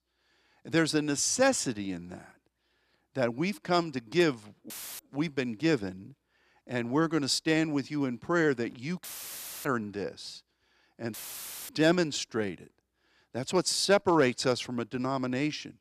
there's a necessity in that. That we've come to give we've been given, and we're going to stand with you in prayer that you pattern this and demonstrate it. That's what separates us from a denomination